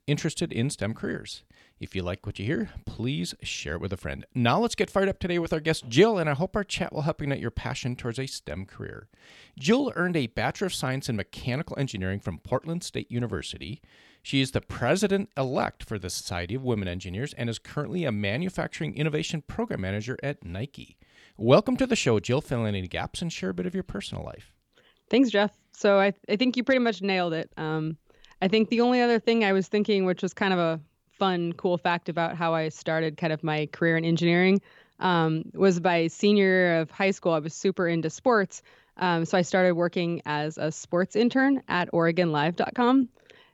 interested in STEM careers. If you like what you hear, please share it with a friend. Now let's get fired up today with our guest Jill and I hope our chat will help ignite your passion towards a STEM career. Jill earned a bachelor of science in mechanical engineering from Portland State University she is the president-elect for the society of women engineers and is currently a manufacturing innovation program manager at nike welcome to the show jill fill in any gaps and share a bit of your personal life thanks jeff so i, th- I think you pretty much nailed it um, i think the only other thing i was thinking which was kind of a fun cool fact about how i started kind of my career in engineering um, was by senior year of high school i was super into sports um, so i started working as a sports intern at oregonlive.com